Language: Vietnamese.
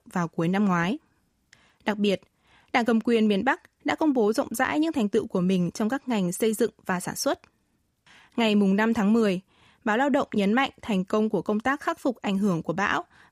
vào cuối năm ngoái. Đặc biệt, đảng cầm quyền miền Bắc đã công bố rộng rãi những thành tựu của mình trong các ngành xây dựng và sản xuất ngày mùng 5 tháng 10, báo lao động nhấn mạnh thành công của công tác khắc phục ảnh hưởng của bão